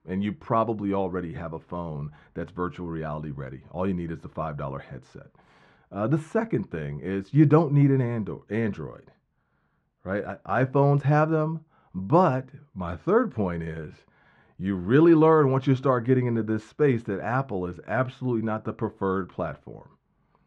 and you probably already have a phone that's virtual reality ready. All you need is the five dollar headset. Uh, the second thing is you don't need an Andor- Android, right? I- iPhones have them. But my third point is you really learn once you start getting into this space that Apple is absolutely not the preferred platform,